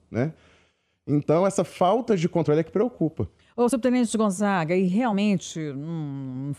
né? Então essa falta de controle é que preocupa. Ô, oh, subtenente Gonzaga e realmente hum,